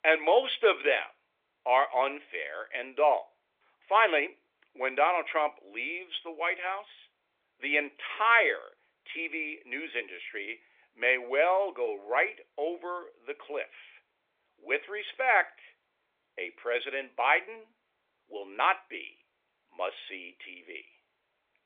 And most of them are unfair and dull. Finally, when Donald Trump leaves the White House, the entire TV news industry may well go right over the cliff. With respect, a President Biden will not be must see TV.